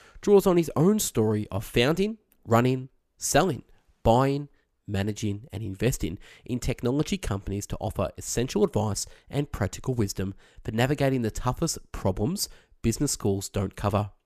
draws on his own story of founding, running, selling, buying, managing, and investing in technology companies to offer essential advice and practical wisdom for navigating the toughest problems business schools don't cover.